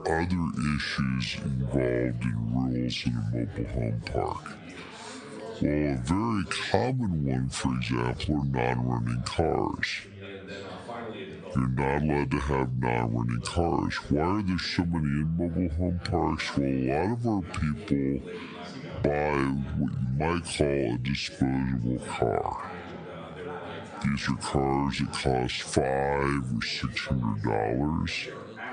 other issues involved in rules in a mobile home park? Well, a very common one, for example, are non-running cars. You're not allowed to have non-running cars. Why are there so many in mobile home parks? Well, a lot of our people buy what you might call a disposable car. These are cars that cost five or six hundred dollars,